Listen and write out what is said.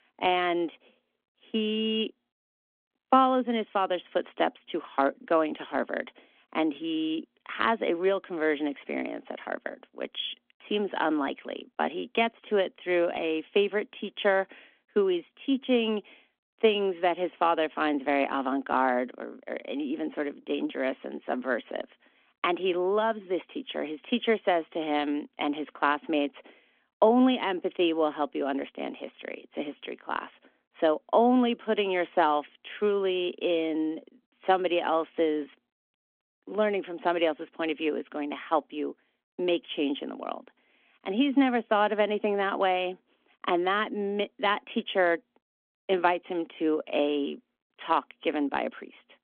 And he follows in his father's footsteps to going to Harvard. And he has a real conversion experience at Harvard, which seems unlikely, but he gets to it through a favorite teacher. Who is teaching things that his father finds very avant garde or, or even sort of dangerous and subversive? And he loves this teacher. His teacher says to him and his classmates only empathy will help you understand history. It's a history class. So only putting yourself truly in somebody else's, learning from somebody else's point of view is going to help you make change in the world. And he's never thought of anything that way and that, that teacher invites him to a talk given by a priest